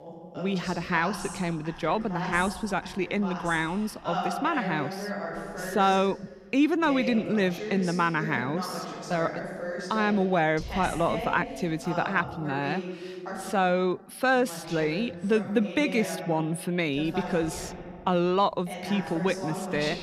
we had a house that came with a job and the house was actually in the grounds of this manor house so even though we didn't live in the manor house there are I'm aware of quite a lot of activity that happened there. So firstly, the the biggest one for me because a lot of people witnessed it